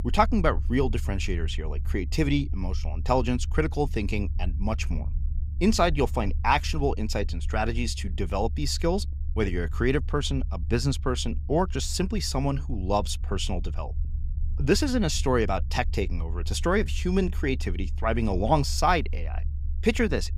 We're talking about real differentiators here, like creativity, emotional intelligence, critical thinking, and much more. Inside, you'll find actionable insights and strategies to develop these skills, whether you're a creative person, a business person, or just simply someone who loves personal development. This isn't a story about tech taking over. It's a story of human creativity thriving alongside AI. Picture this